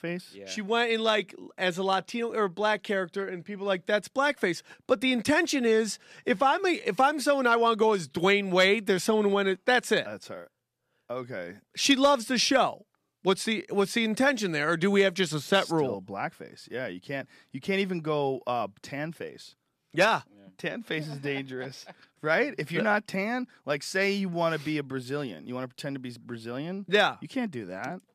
Yeah. She went in like as a Latino or black character, and people are like that's blackface. But the intention is, if I'm a, if I'm someone I want to go as Dwayne Wade, there's someone who went to, That's it. That's her. Okay. She loves the show. What's the what's the intention there? Or do we have just a set rule? Still role? blackface. Yeah, you can't you can't even go uh, tan face. Yeah. Tan face is dangerous, right? If you're not tan, like say you want to be a Brazilian, you want to pretend to be Brazilian. Yeah. You can't do that.